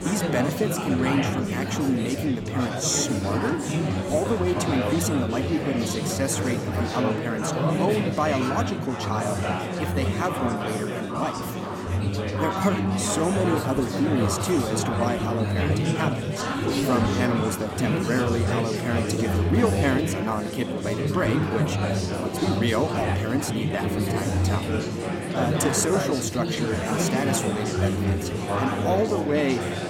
These benefits can range from actually making the parent smarter all the way to increasing the likelihood and success rate of the allo-parents own biological child if they have one later in life. There are so many other theories, too, as to why alloparenting happens. From animals that temporarily alloparent to give the real parents a non kid related break, which, let's be real, all parents need that from time to time, uh, to social structure and status related benefits, and all the way